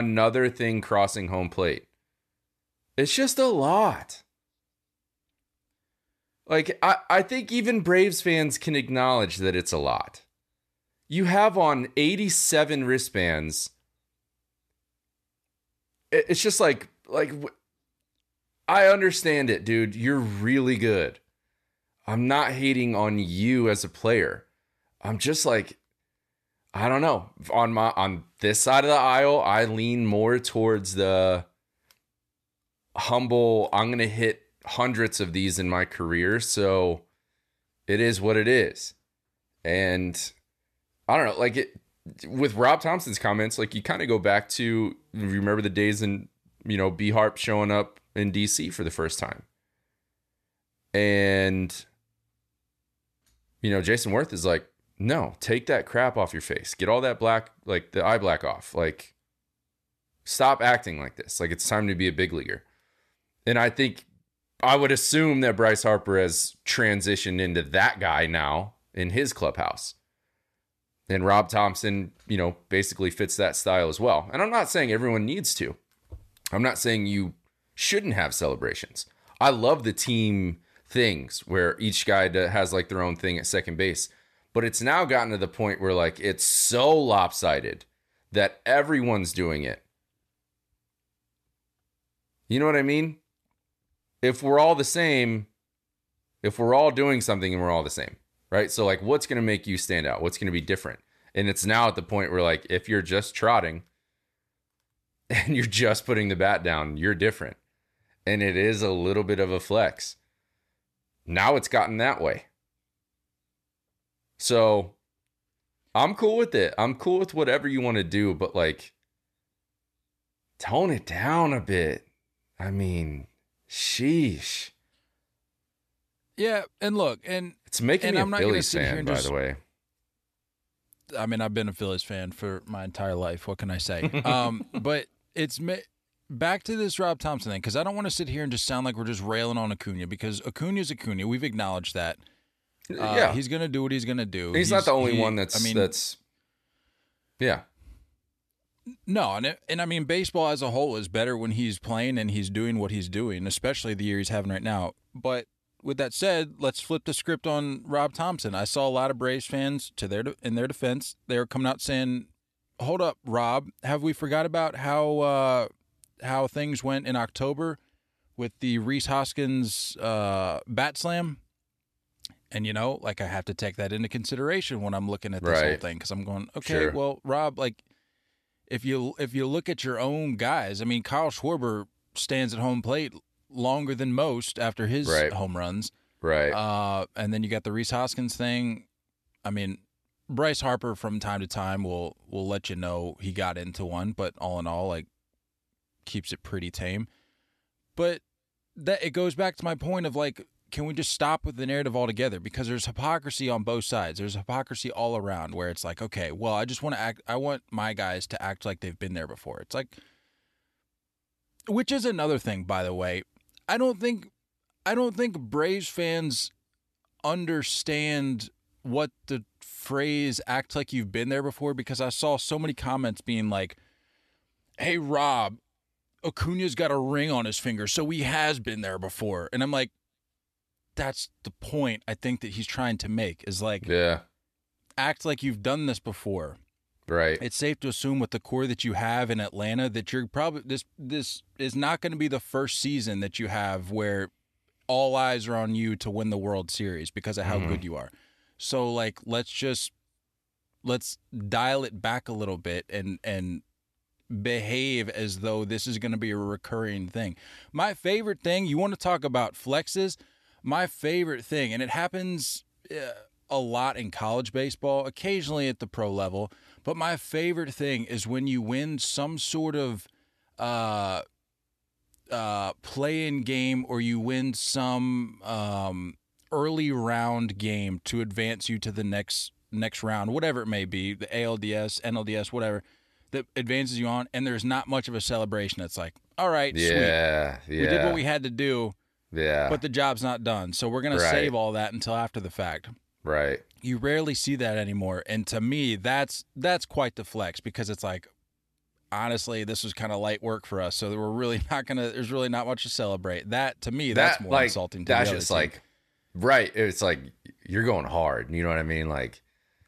thing crossing home plate. It's just a lot. Like, I, I think even Braves fans can acknowledge that it's a lot you have on 87 wristbands it's just like like i understand it dude you're really good i'm not hating on you as a player i'm just like i don't know on my on this side of the aisle i lean more towards the humble i'm going to hit hundreds of these in my career so it is what it is and I don't know, like it with Rob Thompson's comments. Like you kind of go back to you remember the days in you know B. Harp showing up in D.C. for the first time, and you know Jason Worth is like, no, take that crap off your face, get all that black like the eye black off, like stop acting like this. Like it's time to be a big leaguer, and I think I would assume that Bryce Harper has transitioned into that guy now in his clubhouse and rob thompson you know basically fits that style as well and i'm not saying everyone needs to i'm not saying you shouldn't have celebrations i love the team things where each guy has like their own thing at second base but it's now gotten to the point where like it's so lopsided that everyone's doing it you know what i mean if we're all the same if we're all doing something and we're all the same Right. So, like, what's going to make you stand out? What's going to be different? And it's now at the point where, like, if you're just trotting and you're just putting the bat down, you're different. And it is a little bit of a flex. Now it's gotten that way. So, I'm cool with it. I'm cool with whatever you want to do, but like, tone it down a bit. I mean, sheesh. Yeah, and look, and it's making and me a Phillies fan, here and just, by the way. I mean, I've been a Phillies fan for my entire life. What can I say? um, but it's back to this Rob Thompson thing because I don't want to sit here and just sound like we're just railing on Acuna because Acuna's Acuna. We've acknowledged that. Yeah. Uh, he's going to do what he's going to do. He's, he's not the only he, one that's, I mean, that's. Yeah. No, and, it, and I mean, baseball as a whole is better when he's playing and he's doing what he's doing, especially the year he's having right now. But. With that said, let's flip the script on Rob Thompson. I saw a lot of Braves fans to their in their defense. They're coming out saying, "Hold up, Rob, have we forgot about how uh, how things went in October with the Reese Hoskins uh, bat slam?" And you know, like I have to take that into consideration when I'm looking at this right. whole thing because I'm going, "Okay, sure. well, Rob, like if you if you look at your own guys, I mean, Kyle Schwarber stands at home plate." Longer than most after his right. home runs, right? Uh, and then you got the Reese Hoskins thing. I mean, Bryce Harper from time to time will will let you know he got into one, but all in all, like keeps it pretty tame. But that it goes back to my point of like, can we just stop with the narrative altogether? Because there's hypocrisy on both sides. There's hypocrisy all around where it's like, okay, well, I just want to act. I want my guys to act like they've been there before. It's like, which is another thing, by the way. I don't think I don't think Braves fans understand what the phrase act like you've been there before because I saw so many comments being like hey Rob Acuña's got a ring on his finger so he has been there before and I'm like that's the point I think that he's trying to make is like yeah act like you've done this before Right. It's safe to assume with the core that you have in Atlanta that you're probably this this is not going to be the first season that you have where all eyes are on you to win the World Series because of how mm-hmm. good you are. So like let's just let's dial it back a little bit and and behave as though this is going to be a recurring thing. My favorite thing you want to talk about flexes, my favorite thing and it happens a lot in college baseball, occasionally at the pro level. But my favorite thing is when you win some sort of uh, uh, play-in game, or you win some um, early round game to advance you to the next next round, whatever it may be—the ALDS, NLDS, whatever—that advances you on. And there's not much of a celebration. It's like, all right, yeah, sweet. yeah, we did what we had to do, yeah, but the job's not done, so we're gonna right. save all that until after the fact, right. You rarely see that anymore, and to me, that's that's quite the flex because it's like, honestly, this was kind of light work for us, so there we're really not gonna. There's really not much to celebrate. That to me, that's that, more like, insulting. to That's the other just team. like, right? It's like you're going hard. You know what I mean? Like,